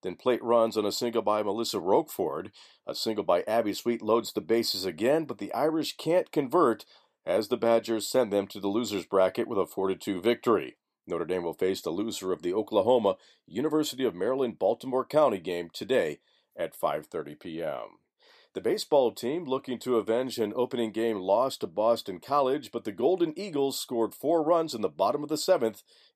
then plate runs on a single by Melissa Roqueford. A single by Abby Sweet loads the bases again, but the Irish can't convert as the Badgers send them to the loser's bracket with a 4-2 victory. Notre Dame will face the loser of the Oklahoma University of Maryland-Baltimore County game today at 5.30 p.m. The baseball team looking to avenge an opening game loss to Boston College, but the Golden Eagles scored four runs in the bottom of the seventh